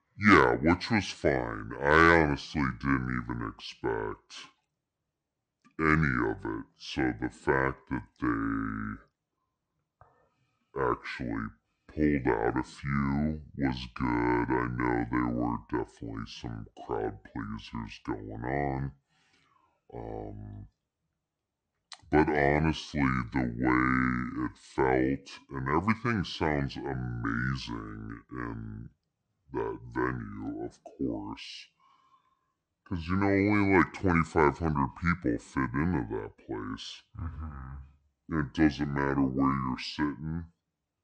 yeah which was fine i honestly didn't even expect any of it so the fact that they Actually pulled out a few was good. I know there were definitely some crowd pleasers going on, um, but honestly, the way it felt and everything sounds amazing in that venue. Of course, because you know only like twenty five hundred people fit into that place, mm-hmm. and it doesn't matter where you are sitting